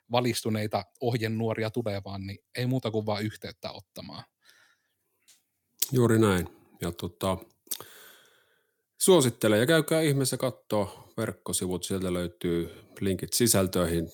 valistuneita ohjenuoria tulevaan, niin ei muuta kuin vain yhteyttä ottamaan. Juuri näin. Ja tuota... Suosittelen ja käykää ihmeessä katsoa verkkosivut, sieltä löytyy linkit sisältöihin